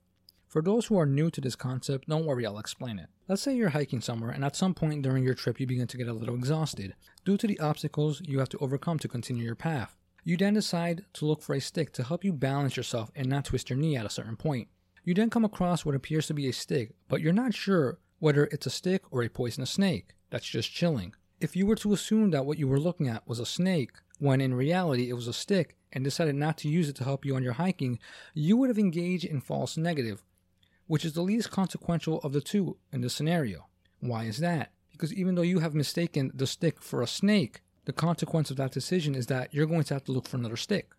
For those who are new to this concept, don't worry, I'll explain it. Let's say you're hiking somewhere and at some point during your trip you begin to get a little exhausted due to the obstacles you have to overcome to continue your path. You then decide to look for a stick to help you balance yourself and not twist your knee at a certain point. You then come across what appears to be a stick, but you're not sure whether it's a stick or a poisonous snake. That's just chilling. If you were to assume that what you were looking at was a snake when in reality it was a stick and decided not to use it to help you on your hiking, you would have engaged in false negative. Which is the least consequential of the two in this scenario. Why is that? Because even though you have mistaken the stick for a snake, the consequence of that decision is that you're going to have to look for another stick.